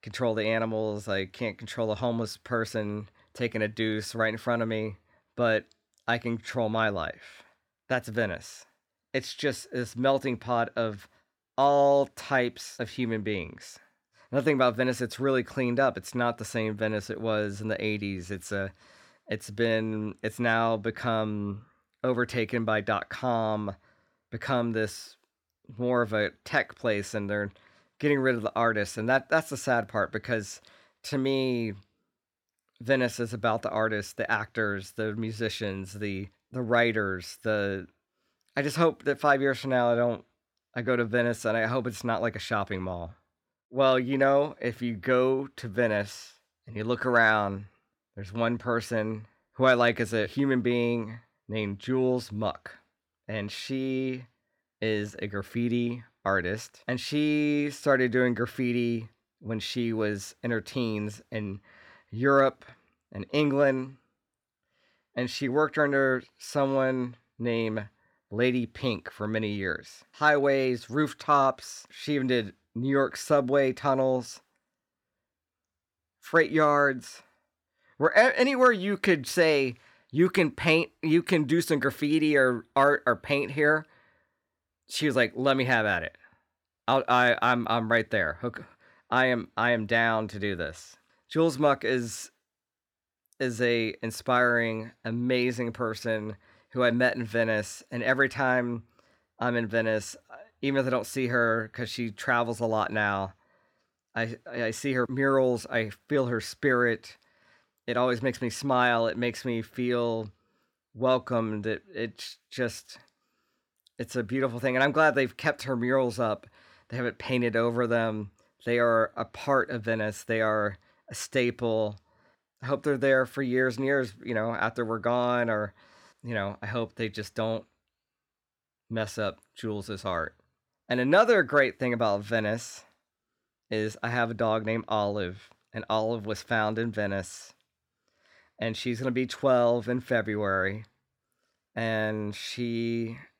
control the animals. I can't control a homeless person taking a deuce right in front of me, but I can control my life. That's Venice it's just this melting pot of all types of human beings nothing about venice it's really cleaned up it's not the same venice it was in the 80s it's a it's been it's now become overtaken by dot com become this more of a tech place and they're getting rid of the artists and that that's the sad part because to me venice is about the artists the actors the musicians the the writers the i just hope that five years from now i don't i go to venice and i hope it's not like a shopping mall well you know if you go to venice and you look around there's one person who i like as a human being named jules muck and she is a graffiti artist and she started doing graffiti when she was in her teens in europe and england and she worked under someone named Lady Pink, for many years, highways, rooftops. She even did New York subway tunnels, freight yards, Where, anywhere you could say you can paint, you can do some graffiti or art or paint here. She was like, "Let me have at it. I'll, I, i'm I'm right there. i am I am down to do this. Jules muck is is a inspiring, amazing person who i met in venice and every time i'm in venice even if i don't see her cuz she travels a lot now i i see her murals i feel her spirit it always makes me smile it makes me feel welcomed it, it's just it's a beautiful thing and i'm glad they've kept her murals up they haven't painted over them they are a part of venice they are a staple i hope they're there for years and years you know after we're gone or you know i hope they just don't mess up Jules's heart and another great thing about venice is i have a dog named olive and olive was found in venice and she's going to be 12 in february and she